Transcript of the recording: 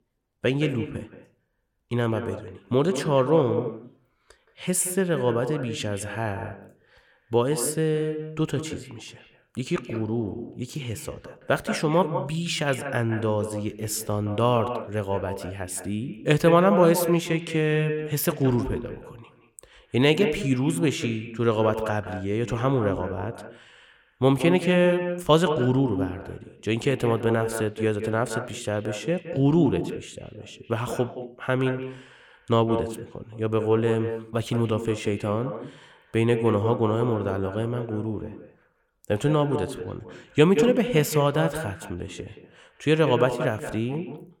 و این لوپه اینم با بدونی. مورد چهارم حس رقابت بیش از حد باعث دو تا چیز میشه. یکی غرور، یکی حسادت. وقتی شما بیش از اندازه استاندارد رقابتی هستی، احتمالا باعث میشه که حس غرور پیدا بکنی. یعنی اگه پیروز بشی تو رقابت قبلیه یا تو همون رقابت ممکنه که فاز غرور برداری چون که اعتماد به نفست یا ذات نفست بیشتر بشه غرورت بیشتر بشه و خب همین نابودت میکنه یا به قول وکیل مدافع شیطان بین گناهها ها گناه مورد علاقه من غروره میتونه نابودت بکنه یا میتونه به حسادت ختم بشه توی رقابتی رفتی